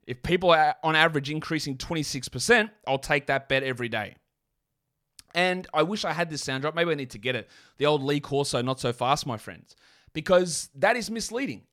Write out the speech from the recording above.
If people are on average increasing 26%, I'll take that bet every day. And I wish I had this sound drop maybe I need to get it the old Lee Corso not so fast, my friends because that is misleading